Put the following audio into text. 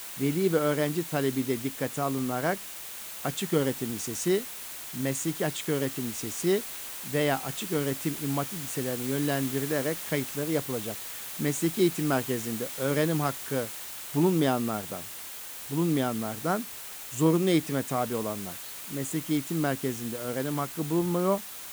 ...veli ve öğrenci talebi de dikkate alınarak Açık Öğretim Lisesi, Mesleki Açık Öğretim Lisesi veya açık öğretim immatli liselerine yönlendirilerek kayıtları yapılacak. Mesleki eğitim merkezinde öğrenim hakkı bulunmayanlardan, bulunmayanlardan zorunlu eğitime tabi olanlar. Mesleki eğitim merkezinde öğrenim hakkı bulunmuyor